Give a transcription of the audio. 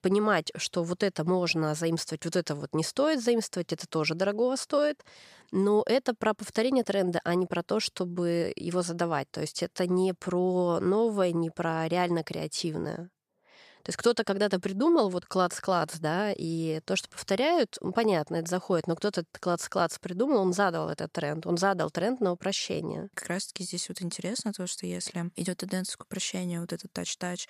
понимать, что вот это можно заимствовать, вот это вот не стоит заимствовать, это тоже дорогого стоит. Но это про повторение тренда, а не про то, чтобы его задавать. То есть это не про новое, не про реально-креативное. То есть кто-то когда-то придумал вот клад клац да, и то, что повторяют, понятно, это заходит, но кто-то этот клац придумал, он задал этот тренд, он задал тренд на упрощение. Как раз-таки здесь вот интересно то, что если идет тенденция к вот этот тач-тач,